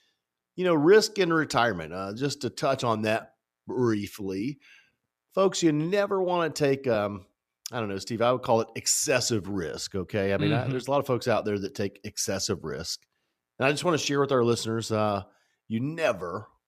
you know, risk in retirement, uh, just to touch on that briefly, folks, you never want to take, um, I don't know, Steve, I would call it excessive risk. Okay. I mean, mm-hmm. I, there's a lot of folks out there that take excessive risk. And I just want to share with our listeners uh, you never